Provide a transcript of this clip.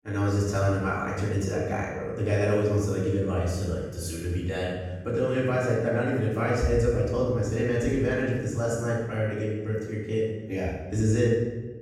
and I was just telling him, oh, I turned into that guy, bro. The guy that always wants to like give advice to like the soon to be dad. But the only advice, i not even advice. Heads up, I told him. I said, Hey, man, take advantage of this last night prior to giving birth to your kid. Yeah. This is it.